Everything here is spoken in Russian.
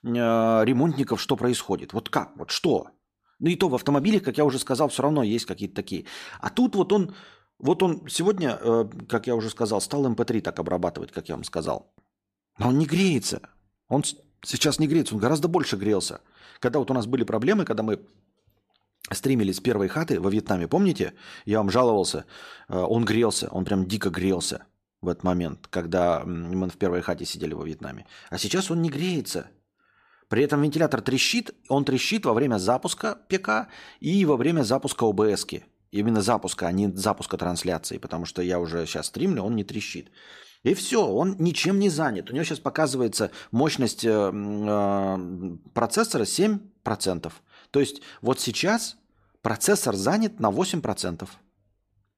ремонтников, что происходит? Вот как? Вот что? Ну и то в автомобилях, как я уже сказал, все равно есть какие-то такие. А тут вот он, вот он сегодня, как я уже сказал, стал МП-3 так обрабатывать, как я вам сказал. Но он не греется. Он сейчас не греется, он гораздо больше грелся. Когда вот у нас были проблемы, когда мы стримили с первой хаты во Вьетнаме, помните? Я вам жаловался, он грелся, он прям дико грелся. В этот момент, когда мы в первой хате сидели во Вьетнаме. А сейчас он не греется. При этом вентилятор трещит, он трещит во время запуска ПК и во время запуска ОБС. Именно запуска, а не запуска трансляции. Потому что я уже сейчас стримлю, он не трещит. И все, он ничем не занят. У него сейчас показывается мощность процессора 7%. То есть, вот сейчас процессор занят